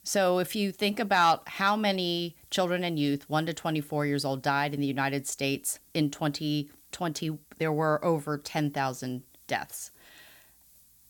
So, if you think about how many children and youth, one to 24 years old, died in the United States in 2020, there were over 10,000 deaths.